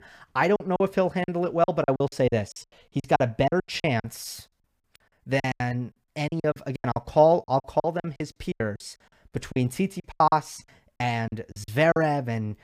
I don't know if he'll handle it well, but I will say this. He's got a better chance than any of again, I'll call I'll call them his peers between Tsitsipas and Zverev and